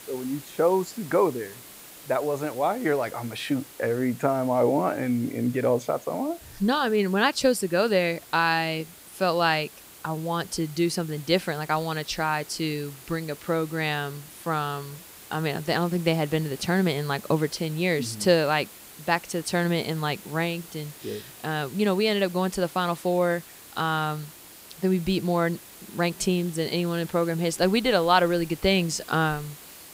so when you chose to go there that wasn't why you're like i'm gonna shoot every time i want and and get all the shots i want no i mean when i chose to go there i felt like. I want to do something different, like I want to try to bring a program from i mean I don't think they had been to the tournament in like over ten years mm-hmm. to like back to the tournament and like ranked and yeah. uh you know we ended up going to the final four um then we beat more ranked teams than anyone in program history like we did a lot of really good things um